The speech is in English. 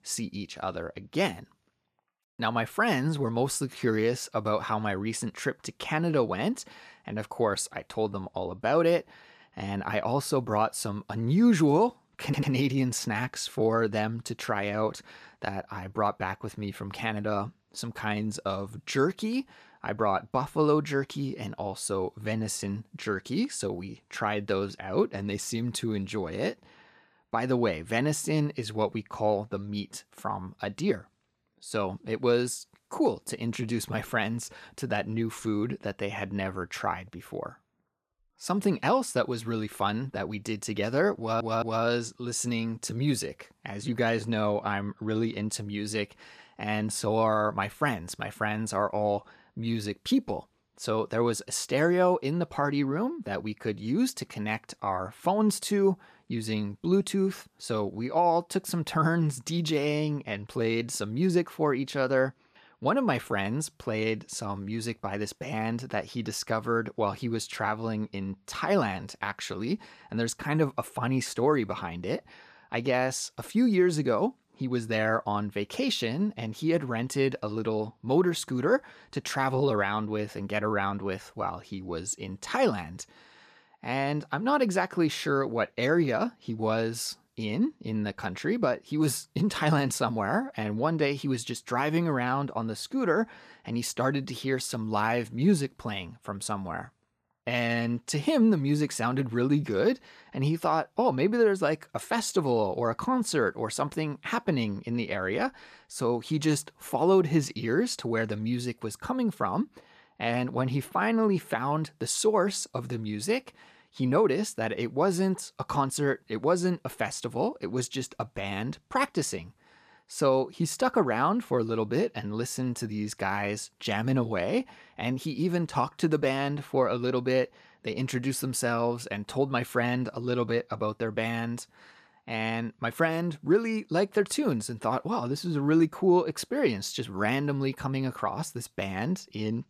see each other again. Now, my friends were mostly curious about how my recent trip to Canada went. And of course, I told them all about it. And I also brought some unusual Canadian snacks for them to try out that I brought back with me from Canada. Some kinds of jerky. I brought buffalo jerky and also venison jerky. So we tried those out and they seemed to enjoy it. By the way, venison is what we call the meat from a deer. So it was cool to introduce my friends to that new food that they had never tried before. Something else that was really fun that we did together was listening to music. As you guys know, I'm really into music, and so are my friends. My friends are all music people. So there was a stereo in the party room that we could use to connect our phones to. Using Bluetooth, so we all took some turns DJing and played some music for each other. One of my friends played some music by this band that he discovered while he was traveling in Thailand, actually, and there's kind of a funny story behind it. I guess a few years ago, he was there on vacation and he had rented a little motor scooter to travel around with and get around with while he was in Thailand. And I'm not exactly sure what area he was in in the country, but he was in Thailand somewhere. And one day he was just driving around on the scooter and he started to hear some live music playing from somewhere. And to him, the music sounded really good. And he thought, oh, maybe there's like a festival or a concert or something happening in the area. So he just followed his ears to where the music was coming from. And when he finally found the source of the music, he noticed that it wasn't a concert, it wasn't a festival, it was just a band practicing. So he stuck around for a little bit and listened to these guys jamming away. And he even talked to the band for a little bit. They introduced themselves and told my friend a little bit about their band. And my friend really liked their tunes and thought, wow, this is a really cool experience just randomly coming across this band in